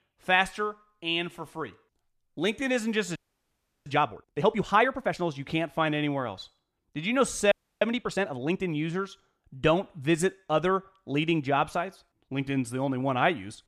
faster and for free. LinkedIn isn't just a job board, they help you hire professionals you can't find anywhere else. Did you know 70% of LinkedIn users don't visit other leading job sites? LinkedIn's the only one I use.